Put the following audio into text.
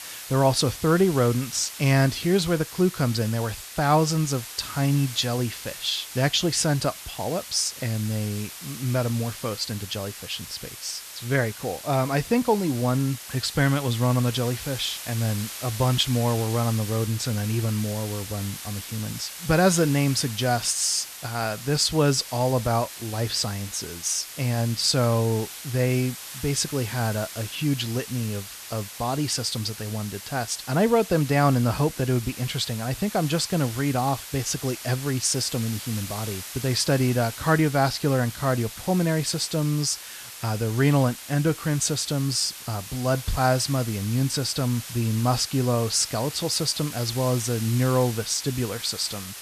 There were also 30 rodents. And here's where the clue comes in there were thousands of tiny jellyfish. They actually sent up polyps and they metamorphosed into jellyfish in space. It's very cool. Um, I think only one experiment was run on the jellyfish, and then a bunch more were run on the rodents, and then even more were run on the humans. But as the name suggests, uh, this was all about life sciences. And so they basically had a, a huge litany of, of body systems that they wanted to test. And I wrote them down in the hope that it would be interesting. And I think I'm just going to read off basically every system in the human body. But they studied uh, cardiovascular and cardiopulmonary systems. Uh, the renal and endocrine systems, uh, blood plasma, the immune system, the musculoskeletal system, as well as the neurovestibular system.